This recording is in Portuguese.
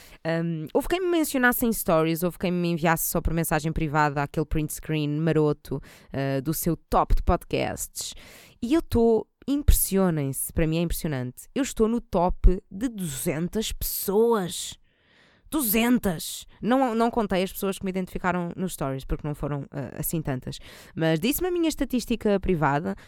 Um, houve quem me mencionasse em stories, houve quem me enviasse só por mensagem privada aquele print screen maroto uh, do seu top de podcasts. E eu estou. Impressionem-se, para mim é impressionante. Eu estou no top de 200 pessoas. 200! Não, não contei as pessoas que me identificaram nos stories, porque não foram uh, assim tantas. Mas disse-me a minha estatística privada,